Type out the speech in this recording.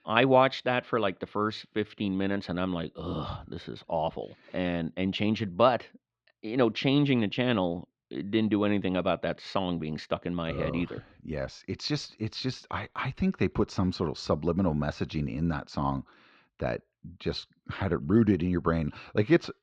i watched that for like the first 15 minutes and i'm like "Ugh, this is awful and and change it but you know changing the channel it didn't do anything about that song being stuck in my oh, head either. Yes, it's just, it's just. I, I think they put some sort of subliminal messaging in that song that just had it rooted in your brain. Like it's